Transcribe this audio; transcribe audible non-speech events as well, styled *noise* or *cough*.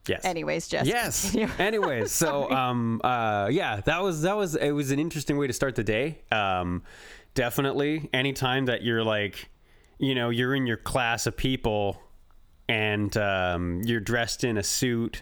yes anyways just yes *laughs* anyways *laughs* so um uh, yeah that was that was it was an interesting way to start the day um definitely anytime that you're like you know you're in your class of people and um you're dressed in a suit